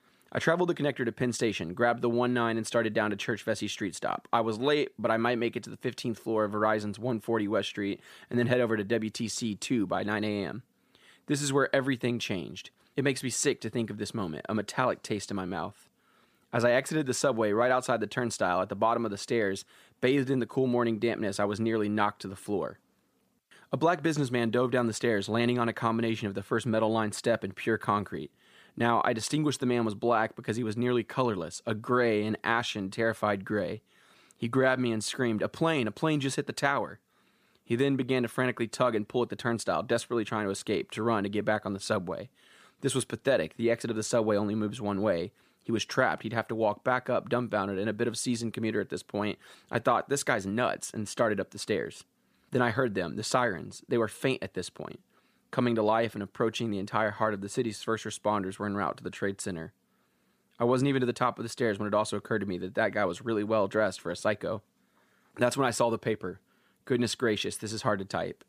i traveled the connector to penn station grabbed the 1 9 and started down to church vesey street stop i was late but i might make it to the 15th floor of verizon's 140 west street and then head over to wtc 2 by 9 a m this is where everything changed it makes me sick to think of this moment a metallic taste in my mouth as i exited the subway right outside the turnstile at the bottom of the stairs bathed in the cool morning dampness i was nearly knocked to the floor a black businessman dove down the stairs landing on a combination of the first metal lined step and pure concrete now I distinguished the man was black because he was nearly colorless, a gray and ashen, terrified gray. He grabbed me and screamed, "A plane! A plane just hit the tower!" He then began to frantically tug and pull at the turnstile, desperately trying to escape, to run, to get back on the subway. This was pathetic. The exit of the subway only moves one way. He was trapped. He'd have to walk back up. Dumbfounded and a bit of a seasoned commuter at this point, I thought, "This guy's nuts," and started up the stairs. Then I heard them—the sirens. They were faint at this point. Coming to life and approaching the entire heart of the city's first responders were en route to the trade center. I wasn't even to the top of the stairs when it also occurred to me that that guy was really well dressed for a psycho. That's when I saw the paper. Goodness gracious, this is hard to type.